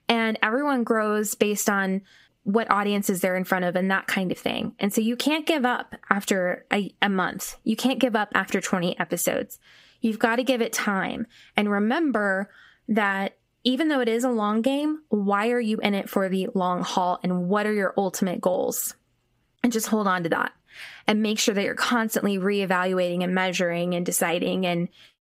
and everyone grows based on what audiences they're in front of and that kind of thing. And so you can't give up after a, a month. You can't give up after 20 episodes. You've got to give it time and remember that even though it is a long game, why are you in it for the long haul and what are your ultimate goals? And just hold on to that. And make sure that you're constantly reevaluating and measuring and deciding and